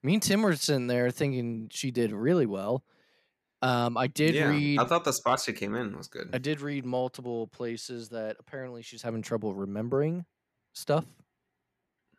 Me and Tim were sitting there thinking she did really well. Um, I did read. I thought the spots she came in was good. I did read multiple places that apparently she's having trouble remembering stuff